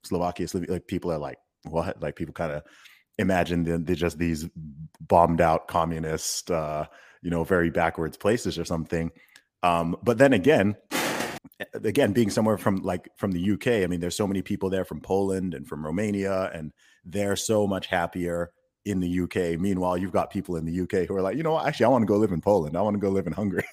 Slovakia, Slovakia like people are like what like people kind of imagine they're just these bombed out communist uh you know very backwards places or something. Um but then again again being somewhere from like from the UK i mean there's so many people there from poland and from romania and they're so much happier in the uk meanwhile you've got people in the uk who are like you know what? actually i want to go live in poland i want to go live in hungary